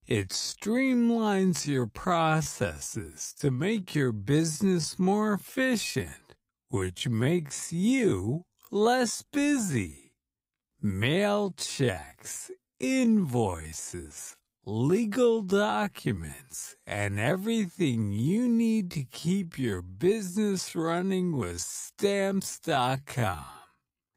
It streamlines your processes to make your business more efficient, which makes you less busy. Mail checks, invoices, legal documents, and everything you need to keep your business running with Stamps.com